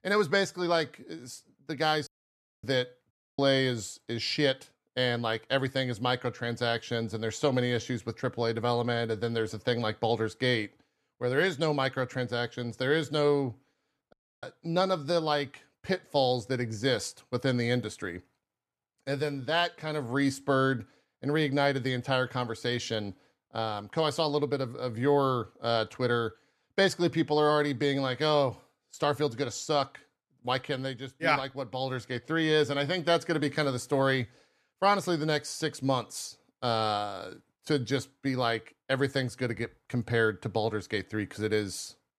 And it was basically like the guy that AAA is is shit and like everything is microtransactions and there's so many issues with AAA development. And then there's a thing like Baldur's Gate where there is no microtransactions, there is no, uh, none of the like pitfalls that exist within the industry. And then that kind of re spurred and reignited the entire conversation co um, I saw a little bit of, of your, uh, Twitter. Basically people are already being like, Oh, Starfield's going to suck. Why can't they just be yeah. like what Baldur's gate three is. And I think that's going to be kind of the story for honestly, the next six months, uh, to just be like, everything's going to get compared to Baldur's gate three. Cause it is,